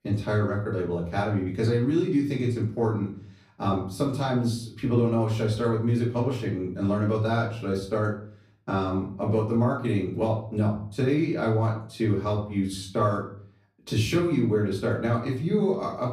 entire record label academy because i really do think it's important um, sometimes people don't know should i start with music publishing and learn about that should i start um, about the marketing well no today i want to help you start to show you where to start now if you are, of